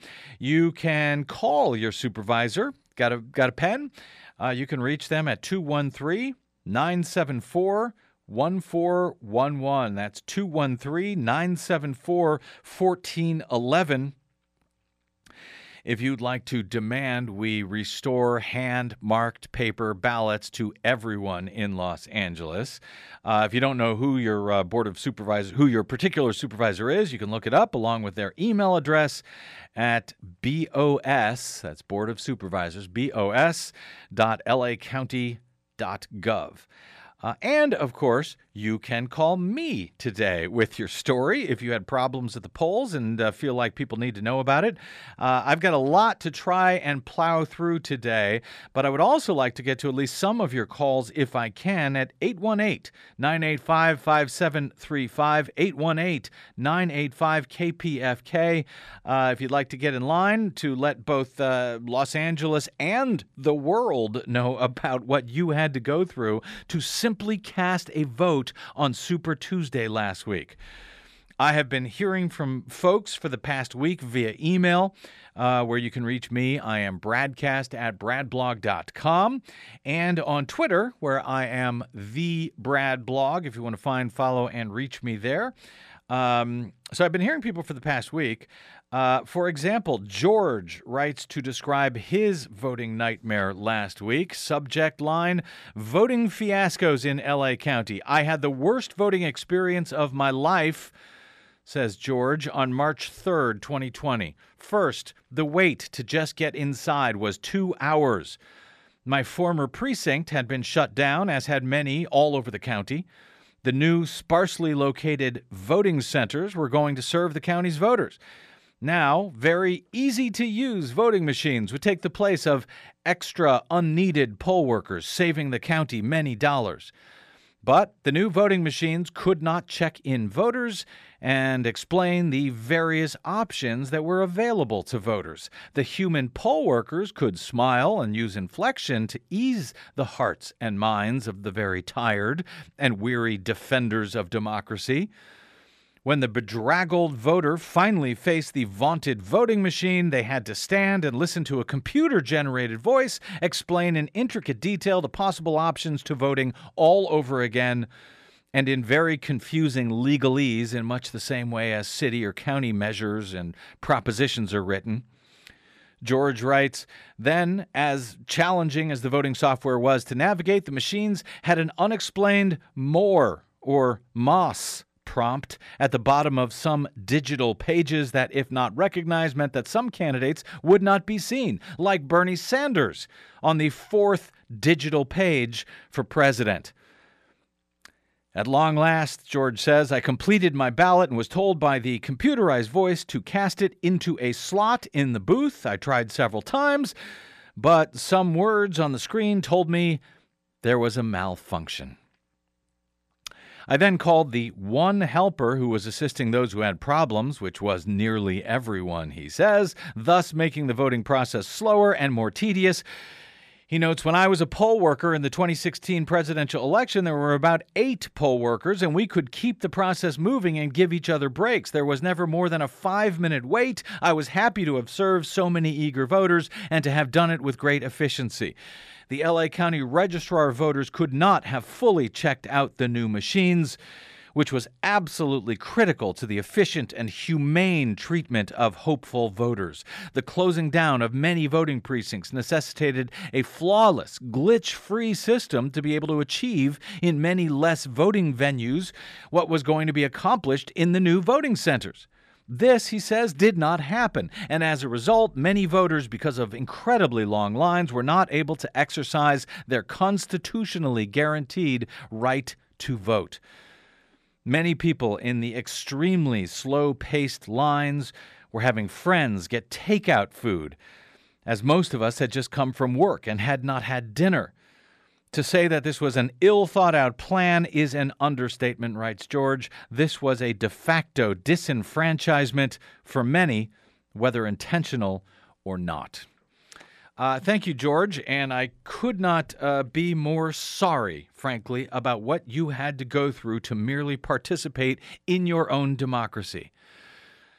You can call your supervisor. Got a, got a pen? Uh, you can reach them at 213 974 1411. That's 213 974 1411. If you'd like to demand we restore hand marked paper ballots to everyone in Los Angeles, uh, if you don't know who your uh, Board of Supervisors, who your particular supervisor is, you can look it up along with their email address at BOS, that's Board of Supervisors, BOS.LA uh, And of course, you can call me today with your story if you had problems at the polls and uh, feel like people need to know about it. Uh, I've got a lot to try and plow through today, but I would also like to get to at least some of your calls if I can at 818 985 5735, 818 985 KPFK. If you'd like to get in line to let both uh, Los Angeles and the world know about what you had to go through, to simply cast a vote. On Super Tuesday last week, I have been hearing from folks for the past week via email, uh, where you can reach me. I am bradcast at bradblog.com and on Twitter, where I am the if you want to find, follow, and reach me there. Um, so I've been hearing people for the past week. Uh, for example, George writes to describe his voting nightmare last week. Subject line voting fiascos in LA County. I had the worst voting experience of my life, says George, on March 3rd, 2020. First, the wait to just get inside was two hours. My former precinct had been shut down, as had many all over the county. The new sparsely located voting centers were going to serve the county's voters. Now, very easy to use voting machines would take the place of extra unneeded poll workers, saving the county many dollars. But the new voting machines could not check in voters and explain the various options that were available to voters. The human poll workers could smile and use inflection to ease the hearts and minds of the very tired and weary defenders of democracy. When the bedraggled voter finally faced the vaunted voting machine, they had to stand and listen to a computer generated voice explain in intricate detail the possible options to voting all over again and in very confusing legalese, in much the same way as city or county measures and propositions are written. George writes Then, as challenging as the voting software was to navigate, the machines had an unexplained more or moss. Prompt at the bottom of some digital pages that, if not recognized, meant that some candidates would not be seen, like Bernie Sanders on the fourth digital page for president. At long last, George says, I completed my ballot and was told by the computerized voice to cast it into a slot in the booth. I tried several times, but some words on the screen told me there was a malfunction. I then called the one helper who was assisting those who had problems, which was nearly everyone, he says, thus making the voting process slower and more tedious. He notes, when I was a poll worker in the 2016 presidential election, there were about eight poll workers, and we could keep the process moving and give each other breaks. There was never more than a five minute wait. I was happy to have served so many eager voters and to have done it with great efficiency. The LA County registrar of voters could not have fully checked out the new machines. Which was absolutely critical to the efficient and humane treatment of hopeful voters. The closing down of many voting precincts necessitated a flawless, glitch free system to be able to achieve in many less voting venues what was going to be accomplished in the new voting centers. This, he says, did not happen. And as a result, many voters, because of incredibly long lines, were not able to exercise their constitutionally guaranteed right to vote. Many people in the extremely slow paced lines were having friends get takeout food, as most of us had just come from work and had not had dinner. To say that this was an ill thought out plan is an understatement, writes George. This was a de facto disenfranchisement for many, whether intentional or not. Uh, thank you, George. And I could not uh, be more sorry, frankly, about what you had to go through to merely participate in your own democracy.